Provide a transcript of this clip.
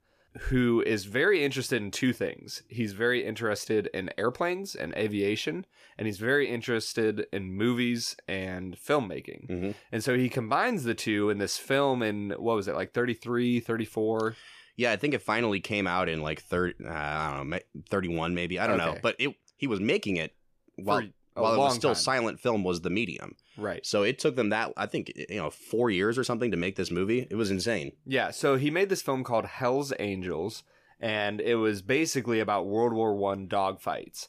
who is very interested in two things he's very interested in airplanes and aviation and he's very interested in movies and filmmaking mm-hmm. and so he combines the two in this film in what was it like 33 34 yeah, I think it finally came out in like 30, uh, i don't know, thirty-one maybe. I don't okay. know, but it—he was making it while while it was still time. silent film was the medium, right? So it took them that I think you know four years or something to make this movie. It was insane. Yeah, so he made this film called Hell's Angels, and it was basically about World War One dogfights.